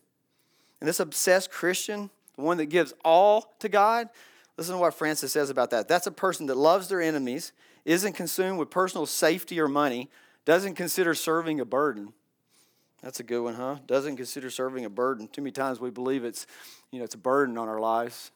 And this obsessed Christian one that gives all to God. Listen to what Francis says about that. That's a person that loves their enemies, isn't consumed with personal safety or money, doesn't consider serving a burden. That's a good one, huh? Doesn't consider serving a burden. Too many times we believe it's, you know, it's a burden on our lives,